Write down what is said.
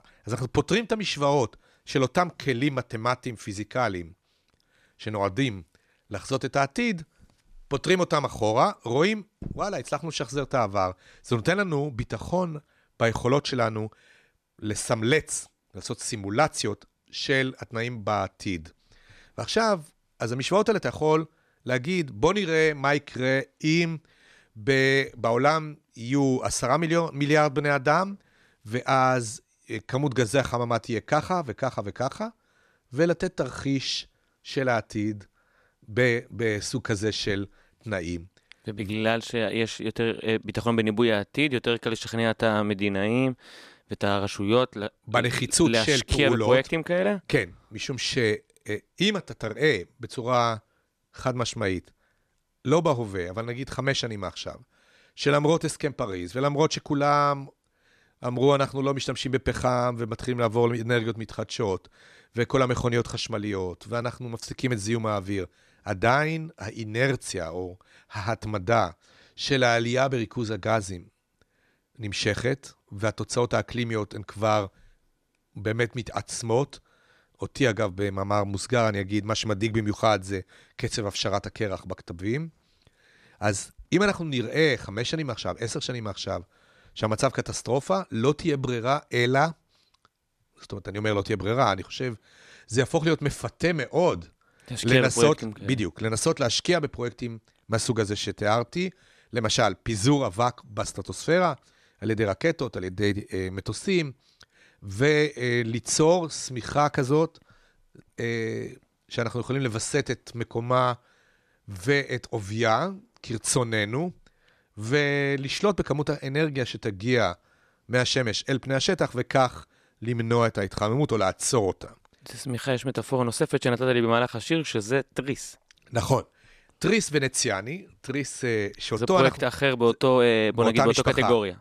אז אנחנו פותרים את המשוואות של אותם כלים מתמטיים, פיזיקליים, שנועדים לחזות את העתיד, פותרים אותם אחורה, רואים, וואלה, הצלחנו לשחזר את העבר. זה נותן לנו ביטחון ביכולות שלנו לסמלץ, לעשות סימולציות של התנאים בעתיד. ועכשיו, אז המשוואות האלה, אתה יכול להגיד, בוא נראה מה יקרה אם בעולם יהיו עשרה מיליארד בני אדם, ואז כמות גזי החממה תהיה ככה וככה וככה, ולתת תרחיש של העתיד ב- בסוג כזה של תנאים. ובגלל שיש יותר ביטחון בניבוי העתיד, יותר קל לשכנע את המדינאים ואת הרשויות בנחיצות להשקיע בפרויקטים כאלה? כן, משום שאם אתה תראה בצורה חד משמעית, לא בהווה, אבל נגיד חמש שנים עכשיו, שלמרות הסכם פריז, ולמרות שכולם... אמרו, אנחנו לא משתמשים בפחם ומתחילים לעבור לאנרגיות מתחדשות, וכל המכוניות חשמליות, ואנחנו מפסיקים את זיהום האוויר. עדיין האינרציה, או ההתמדה של העלייה בריכוז הגזים נמשכת, והתוצאות האקלימיות הן כבר באמת מתעצמות. אותי, אגב, במאמר מוסגר, אני אגיד, מה שמדאיג במיוחד זה קצב הפשרת הקרח בכתבים. אז אם אנחנו נראה חמש שנים עכשיו, עשר שנים עכשיו, שהמצב קטסטרופה לא תהיה ברירה, אלא, זאת אומרת, אני אומר לא תהיה ברירה, אני חושב, זה יהפוך להיות מפתה מאוד תשקיע לנסות, תשקיע כן. בדיוק, לנסות להשקיע בפרויקטים מהסוג הזה שתיארתי, למשל, פיזור אבק בסטטוספירה, על ידי רקטות, על ידי אה, מטוסים, וליצור אה, שמיכה כזאת, אה, שאנחנו יכולים לווסת את מקומה ואת עובייה, כרצוננו. ולשלוט בכמות האנרגיה שתגיע מהשמש אל פני השטח, וכך למנוע את ההתחממות או לעצור אותה. מיכה, יש מטאפורה נוספת שנתת לי במהלך השיר, שזה טריס. נכון. טריס ונציאני, טריס שאותו... זה פרויקט אנחנו... אחר באותו, זה... בוא נגיד באותה משפחה, קטגוריה.